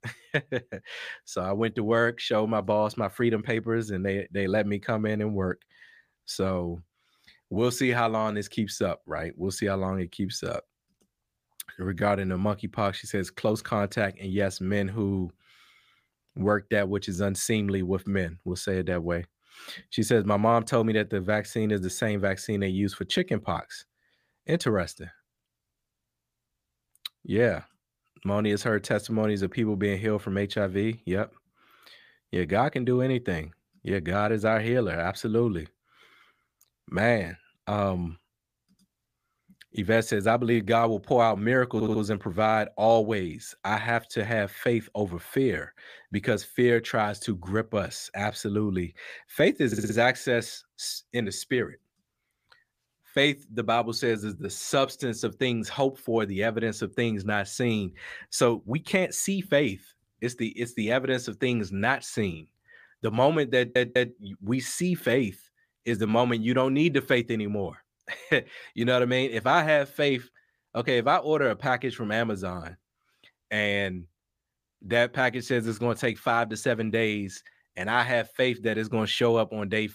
so I went to work, showed my boss my freedom papers, and they they let me come in and work. So we'll see how long this keeps up, right? We'll see how long it keeps up. Regarding the monkey pox, she says close contact and yes, men who work that which is unseemly with men. will say it that way. She says, My mom told me that the vaccine is the same vaccine they use for chicken pox. Interesting. Yeah. Moni has heard testimonies of people being healed from HIV. Yep. Yeah, God can do anything. Yeah, God is our healer. Absolutely. Man. Um, Yvette says, I believe God will pour out miracles and provide always. I have to have faith over fear because fear tries to grip us. Absolutely. Faith is access in the spirit faith the bible says is the substance of things hoped for the evidence of things not seen so we can't see faith it's the it's the evidence of things not seen the moment that we see faith is the moment you don't need the faith anymore you know what i mean if i have faith okay if i order a package from amazon and that package says it's going to take 5 to 7 days and i have faith that it's going to show up on day